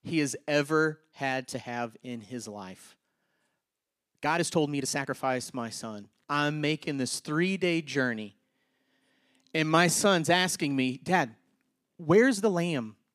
he has ever had to have in his life. God has told me to sacrifice my son. I'm making this three day journey, and my son's asking me, Dad, where's the lamb